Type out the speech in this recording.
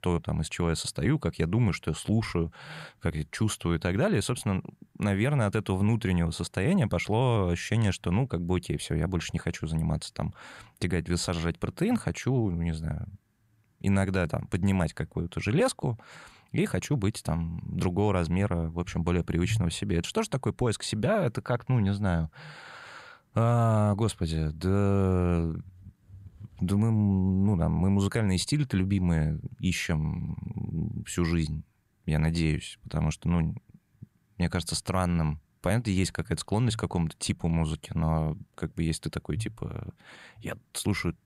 то, там, из чего я состою, как я думаю, что я слушаю, как я чувствую и так далее. И, собственно, наверное, от этого внутреннего состояния пошло ощущение, что, ну, как бы, окей, все, я больше не хочу заниматься, там, тягать, сажать протеин, хочу, ну, не знаю, иногда, там, поднимать какую-то железку, и хочу быть там другого размера, в общем, более привычного себе. Это что же такое поиск себя? Это как, ну, не знаю, а, господи, да... думаем да ну, да, мы музыкальные стили-то любимые ищем всю жизнь, я надеюсь, потому что, ну, мне кажется, странным. Понятно, есть какая-то склонность к какому-то типу музыки, но как бы есть ты такой, типа, я слушаю